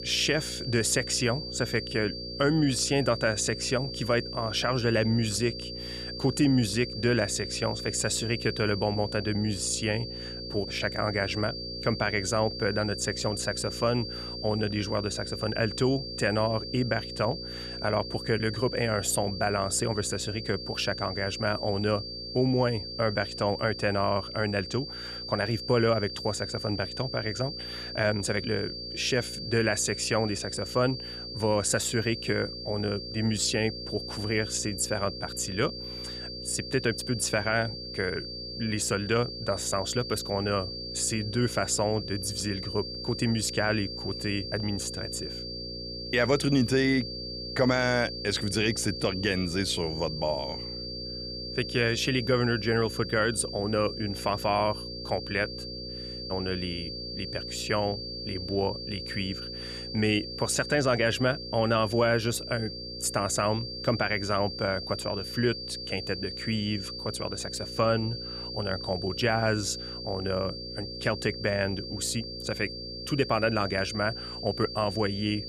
chefs de section. Ça fait que un musicien dans ta section qui va être en charge de la musique, côté musique de la section. Ça fait que s'assurer que tu as le bon montant de musiciens pour chaque engagement. Comme par exemple, dans notre section de saxophone, on a des joueurs de saxophone alto, ténor et baryton. Alors, pour que le groupe ait un son balancé, on veut s'assurer que pour chaque engagement, on a au moins un bariton, un ténor, un alto, qu'on n'arrive pas là avec trois saxophones baritons, par exemple. Euh, c'est avec le chef de la section des saxophones va s'assurer qu'on a des musiciens pour couvrir ces différentes parties-là. C'est peut-être un petit peu différent que les soldats dans ce sens-là parce qu'on a ces deux façons de diviser le groupe, côté musical et côté administratif. Et à votre unité, comment est-ce que vous direz que c'est organisé sur votre bord? Fait que chez les Governor General Foot Guards, on a une fanfare complète. On a les, les percussions, les bois, les cuivres. Mais pour certains engagements, on envoie juste un petit ensemble, comme par exemple un quatuor de flûte, quintette de cuivre, quatuor de saxophone. On a un combo jazz. On a un Celtic Band aussi. Ça fait que, tout dépendant de l'engagement, on peut envoyer